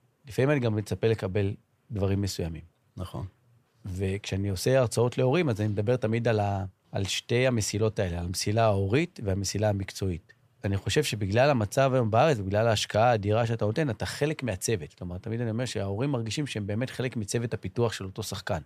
לפעמים אני גם מצפה לקבל דברים מסוימים. נכון. וכשאני עושה הרצאות להורים, אז אני מדבר תמיד על ה... על שתי המסילות האלה, על המסילה ההורית והמסילה המקצועית. אני חושב שבגלל המצב היום בארץ בגלל ההשקעה האדירה שאתה נותן, אתה חלק מהצוות. זאת אומרת, תמיד אני אומר שההורים מרגישים שהם באמת חלק מצוות הפיתוח של אותו שחקן.